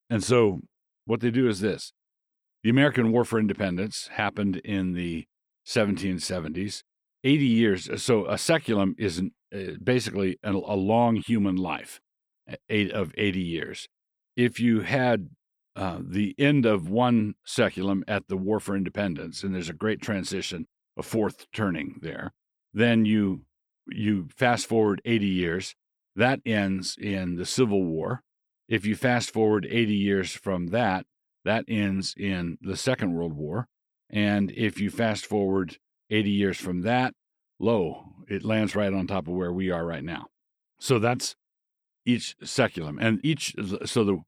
and so, what they do is this: the American War for Independence happened in the 1770s, 80 years. So a seculum is an, uh, basically a, a long human life eight of 80 years. If you had uh, the end of one seculum at the War for Independence, and there's a great transition, a fourth turning there, then you, you fast forward 80 years. That ends in the Civil War. If you fast forward 80 years from that, that ends in the Second World War and if you fast forward 80 years from that lo it lands right on top of where we are right now so that's each seculum and each so the